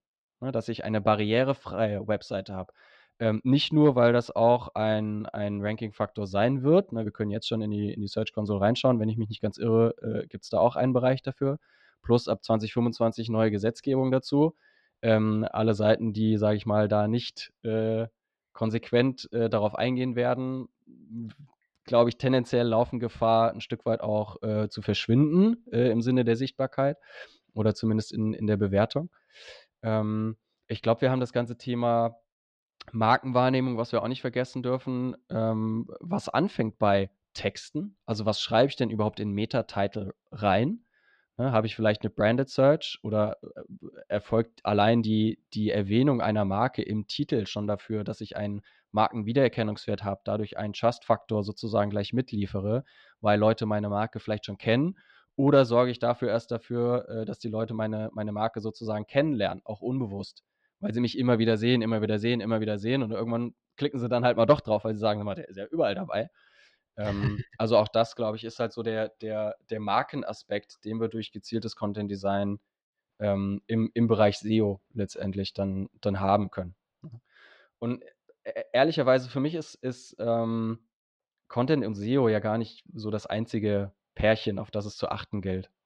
dass ich eine barrierefreie Webseite habe. Nicht nur, weil das auch ein, ein Ranking-Faktor sein wird. Wir können jetzt schon in die, in die Search-Konsole reinschauen, wenn ich mich nicht ganz irre, gibt es da auch einen Bereich dafür. Plus ab 2025 neue Gesetzgebung dazu. Ähm, alle Seiten, die, sage ich mal, da nicht äh, konsequent äh, darauf eingehen werden, glaube ich, tendenziell laufen Gefahr, ein Stück weit auch äh, zu verschwinden äh, im Sinne der Sichtbarkeit oder zumindest in, in der Bewertung. Ähm, ich glaube, wir haben das ganze Thema Markenwahrnehmung, was wir auch nicht vergessen dürfen. Ähm, was anfängt bei Texten? Also was schreibe ich denn überhaupt in Metatitel rein? Habe ich vielleicht eine Branded Search oder erfolgt allein die, die Erwähnung einer Marke im Titel schon dafür, dass ich einen Markenwiedererkennungswert habe, dadurch einen Trust-Faktor sozusagen gleich mitliefere, weil Leute meine Marke vielleicht schon kennen? Oder sorge ich dafür erst dafür, dass die Leute meine, meine Marke sozusagen kennenlernen, auch unbewusst, weil sie mich immer wieder sehen, immer wieder sehen, immer wieder sehen und irgendwann klicken sie dann halt mal doch drauf, weil sie sagen, der ist ja überall dabei. also, auch das, glaube ich, ist halt so der, der, der Markenaspekt, den wir durch gezieltes Content Design ähm, im, im Bereich SEO letztendlich dann, dann haben können. Und ehrlicherweise, für mich ist, ist ähm, Content und SEO ja gar nicht so das einzige Pärchen, auf das es zu achten gilt.